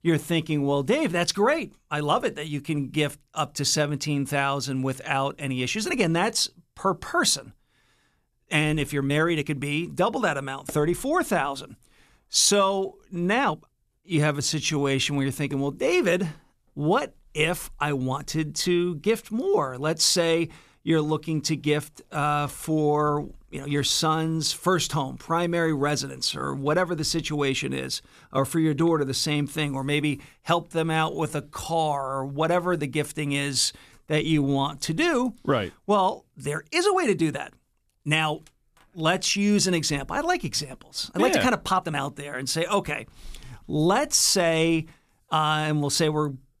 you're thinking, well, Dave, that's great. I love it that you can gift up to $17,000 without any issues. And again, that's per person. And if you're married, it could be double that amount, thirty-four thousand. So now you have a situation where you're thinking, "Well, David, what if I wanted to gift more? Let's say you're looking to gift uh, for you know your son's first home, primary residence, or whatever the situation is, or for your daughter the same thing, or maybe help them out with a car or whatever the gifting is that you want to do." Right. Well, there is a way to do that now. Let's use an example. I like examples. I yeah. like to kind of pop them out there and say, okay, let's say, uh, and we'll say we're